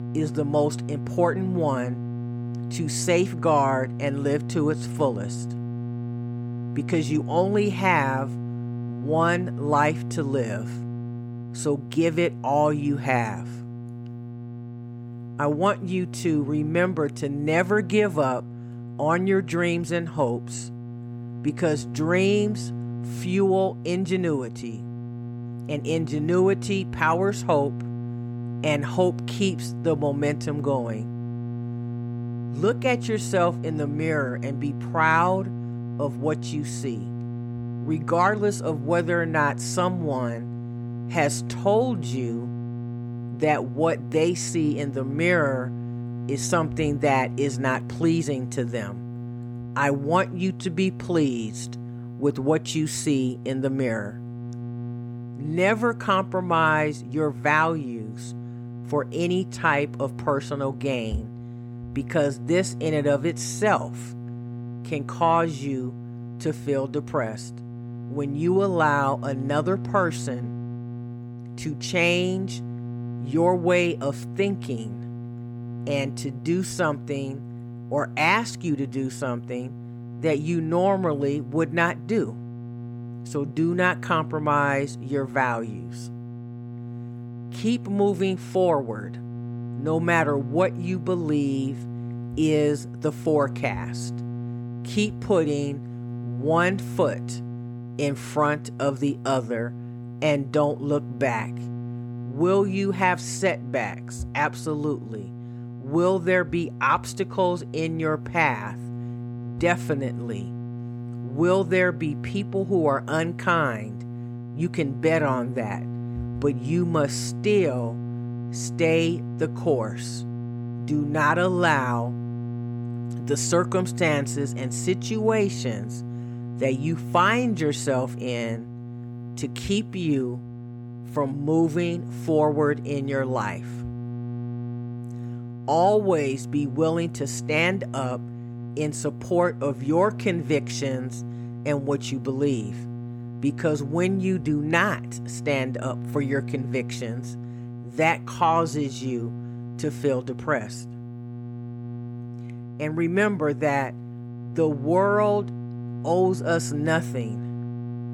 is the most important one to safeguard and live to its fullest because you only have one life to live. So give it all you have. I want you to remember to never give up on your dreams and hopes because dreams. Fuel ingenuity and ingenuity powers hope, and hope keeps the momentum going. Look at yourself in the mirror and be proud of what you see, regardless of whether or not someone has told you that what they see in the mirror is something that is not pleasing to them. I want you to be pleased. With what you see in the mirror. Never compromise your values for any type of personal gain because this, in and of itself, can cause you to feel depressed. When you allow another person to change your way of thinking and to do something or ask you to do something. That you normally would not do. So do not compromise your values. Keep moving forward, no matter what you believe is the forecast. Keep putting one foot in front of the other and don't look back. Will you have setbacks? Absolutely. Will there be obstacles in your path? Definitely. Will there be people who are unkind? You can bet on that. But you must still stay the course. Do not allow the circumstances and situations that you find yourself in to keep you from moving forward in your life. Always be willing to stand up. In support of your convictions and what you believe. Because when you do not stand up for your convictions, that causes you to feel depressed. And remember that the world owes us nothing